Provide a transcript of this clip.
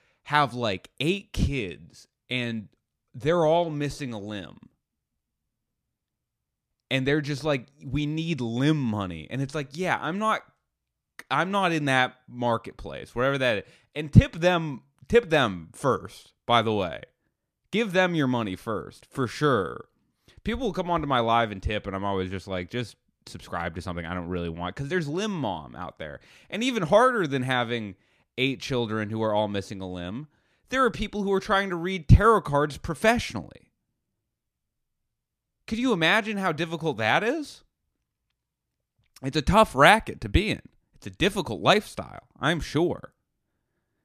have like eight kids and they're all missing a limb. And they're just like, We need limb money. And it's like, yeah, I'm not I'm not in that marketplace, wherever that is. And tip them tip them first, by the way. Give them your money first, for sure. People will come onto my live and tip, and I'm always just like, just subscribe to something I don't really want because there's limb mom out there. And even harder than having eight children who are all missing a limb, there are people who are trying to read tarot cards professionally. Could you imagine how difficult that is? It's a tough racket to be in. It's a difficult lifestyle, I'm sure.